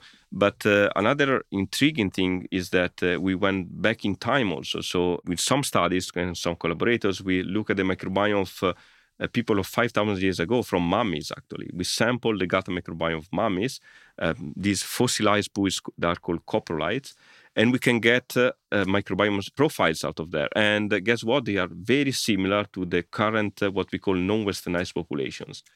But uh, another intriguing thing is that uh, we went back in time also. So, with some studies and some collaborators, we look at the microbiome of uh, people of 5,000 years ago from mummies, actually. We sampled the gut microbiome of mummies, uh, these fossilized boys that are called coprolites, and we can get uh, uh, microbiome profiles out of there. And uh, guess what? They are very similar to the current, uh, what we call non-Westernized populations.